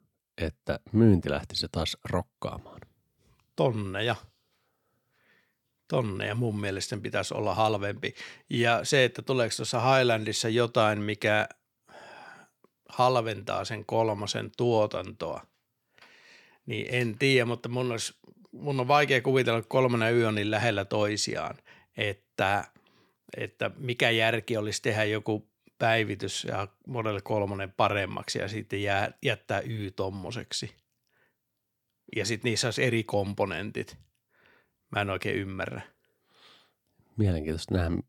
että myynti lähti se taas rokkaamaan. Tonneja. Tonneja mun mielestä pitäisi olla halvempi. Ja se, että tuleeko tuossa Highlandissa jotain, mikä halventaa sen kolmosen tuotantoa, niin en tiedä, mutta mun, olisi, mun on vaikea kuvitella, että yön yö on niin lähellä toisiaan, että, että mikä järki olisi tehdä joku päivitys ja Model 3 paremmaksi ja sitten jää, jättää Y tommoseksi. Ja sitten niissä olisi eri komponentit. Mä en oikein ymmärrä. Mielenkiintoista nähdä,